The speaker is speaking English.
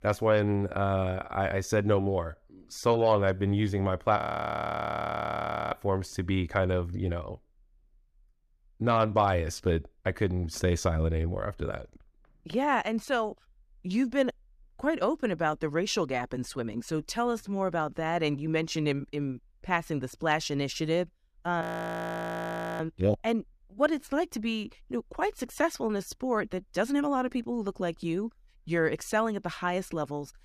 that's when uh, I, I said no more so long. I've been using my platforms to be kind of, you know, non-biased, but I couldn't stay silent anymore after that. Yeah, and so you've been quite open about the racial gap in swimming. So tell us more about that. And you mentioned in, in passing the Splash Initiative, um, yeah. and what it's like to be, you know, quite successful in a sport that doesn't have a lot of people who look like you. You're excelling at the highest levels,